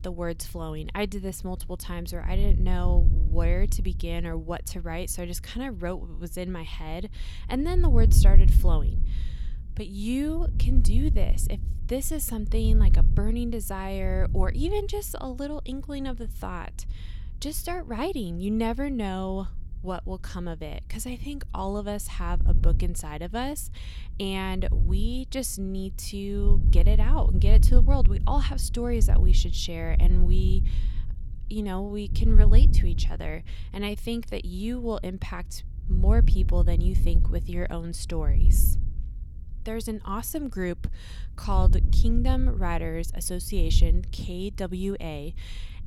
the words flowing. I did this multiple times where I didn't know where to begin or what to write, so I just kind of wrote what was in my head, and then the words started flowing. But you can do this. If this is something like a burning desire or even just a little inkling of the thought, just start writing. You never know what will come of it. because I think all of us have a book inside of us, and we just need to get it out and get it to the world. We all have stories that we should share and we, you know, we can relate to each other. And I think that you will impact more people than you think with your own stories. There's an awesome group called Kingdom Writers Association, KWA,